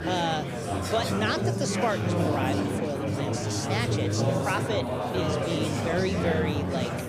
but not that the Spartans would arrive and foil the plans to snatch it. So the prophet is being very, very like,